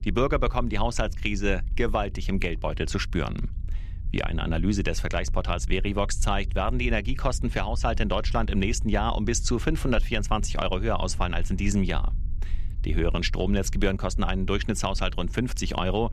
Die Bürger bekommen die Haushaltskrise gewaltig im Geldbeutel zu spüren. Wie eine Analyse des Vergleichsportals Verivox zeigt, werden die Energiekosten für Haushalte in Deutschland im nächsten Jahr um bis zu 524 Euro höher ausfallen als in diesem Jahr. Die höheren Stromnetzgebühren kosten einen Durchschnittshaushalt rund 50 Euro,